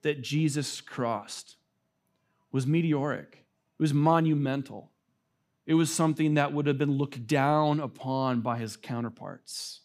that Jesus crossed was meteoric, it was monumental it was something that would have been looked down upon by his counterparts